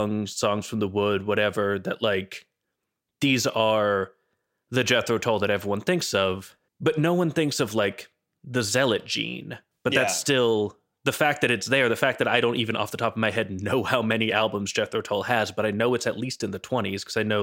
songs from the wood whatever that like these are the jethro tull that everyone thinks of but no one thinks of like the zealot gene but yeah. that's still the fact that it's there the fact that i don't even off the top of my head know how many albums jethro tull has but i know it's at least in the 20s because i